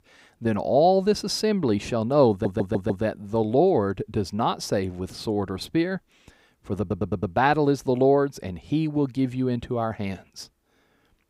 Then all this assembly shall know that the Lord does not save with sword or spear for the battle is the lord's and he will give you into our hands